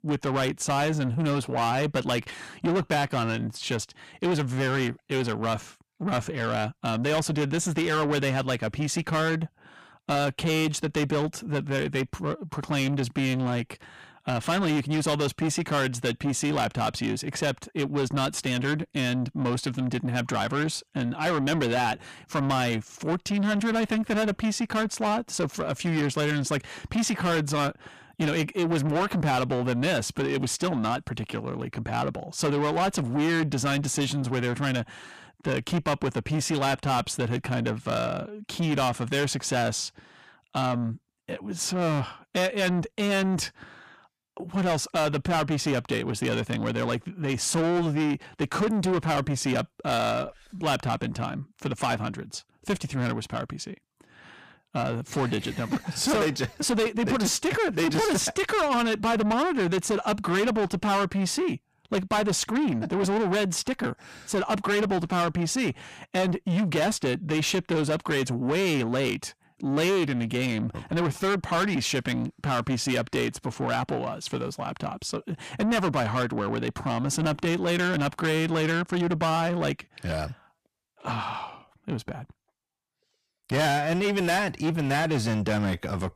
with the right size and who knows why, but like you look back on it and it's just it was a very it was a rough rough era. Um, they also did this is the era where they had like a PC card uh, cage that they built that they they pro- proclaimed as being like uh, finally, you can use all those PC cards that PC laptops use, except it was not standard and most of them didn't have drivers. And I remember that from my 1400, I think, that had a PC card slot. So for a few years later, and it's like PC cards, uh, you know, it, it was more compatible than this, but it was still not particularly compatible. So there were lots of weird design decisions where they were trying to, to keep up with the PC laptops that had kind of uh, keyed off of their success. Um, it was. Uh, and And. and what else uh, the power pc update was the other thing where they're like they sold the they couldn't do a power pc up uh, laptop in time for the 500s 5300 was power pc uh, the four digit number so, so, they, just, so they, they, they put just, a sticker they, they just, put a sticker on it by the monitor that said upgradable to power pc like by the screen there was a little red sticker that said upgradable to power pc and you guessed it they shipped those upgrades way late laid in the game and there were third parties shipping powerpc updates before apple was for those laptops So, and never buy hardware where they promise an update later an upgrade later for you to buy like yeah oh, it was bad yeah and even that even that is endemic of a